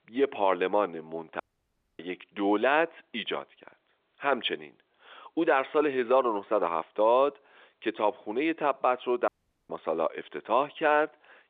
یک پارلمان منتخب یک دولت ایجاد کرد همچنین او در سال 1970 کتابخونه تبت رو در دارماسالا افتتاح کرد